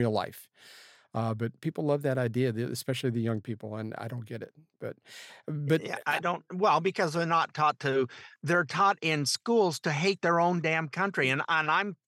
life, uh, but people love that idea, especially the young people. And I don't get it, but but yeah, I don't. Well, because they're not taught to. They're taught in schools to hate their own damn country, and and I'm.